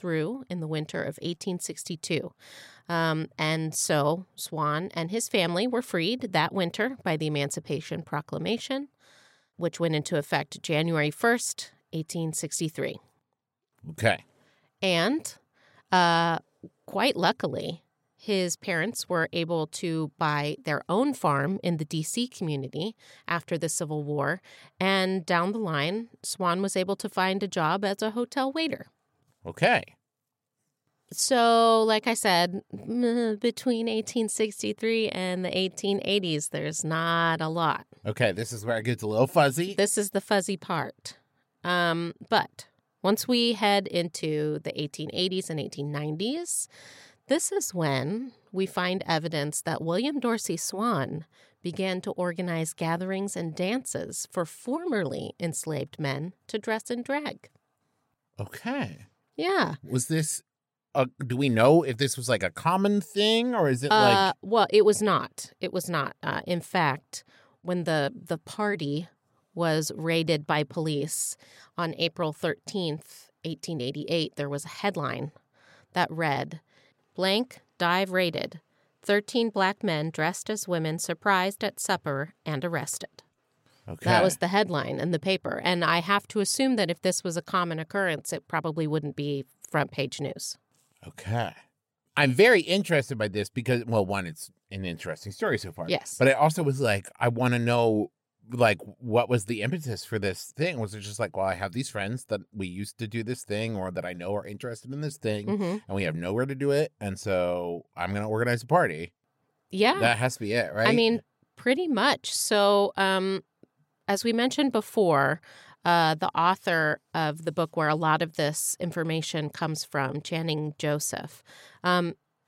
in the winter of 1862. Um, and so Swan and his family were freed that winter by the Emancipation Proclamation, which went into effect January 1st, 1863. Okay. And uh, quite luckily, his parents were able to buy their own farm in the DC community after the Civil War. And down the line, Swan was able to find a job as a hotel waiter. Okay. So, like I said, between 1863 and the 1880s, there's not a lot. Okay, this is where it gets a little fuzzy. This is the fuzzy part. Um, but once we head into the 1880s and 1890s, this is when we find evidence that William Dorsey Swan began to organize gatherings and dances for formerly enslaved men to dress and drag. Okay. Yeah. Was this? A, do we know if this was like a common thing, or is it like? Uh, well, it was not. It was not. Uh, in fact, when the the party was raided by police on April thirteenth, eighteen eighty eight, there was a headline that read. Blank dive rated 13 black men dressed as women surprised at supper and arrested. Okay. That was the headline in the paper. And I have to assume that if this was a common occurrence, it probably wouldn't be front page news. Okay. I'm very interested by this because, well, one, it's an interesting story so far. Yes. But I also was like, I want to know. Like, what was the impetus for this thing? Was it just like, well, I have these friends that we used to do this thing or that I know are interested in this thing mm-hmm. and we have nowhere to do it. And so I'm going to organize a party. Yeah. That has to be it, right? I mean, pretty much. So, um, as we mentioned before, uh, the author of the book where a lot of this information comes from, Channing Joseph, um,